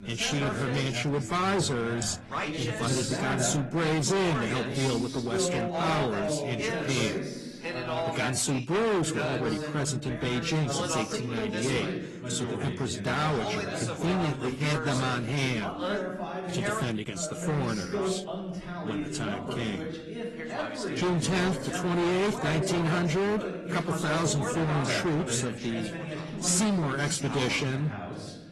and she and her manchu advisers invited the gansu braves in to help deal with the western powers and japan the gansu braves were already present in beijing since eighteen ninety eight so the empress dowager conveniently had them on hand to defend against the foreigners when the time came june tenth to twenty eighth nineteen hundred a couple thousand foreign troops of the seymour expedition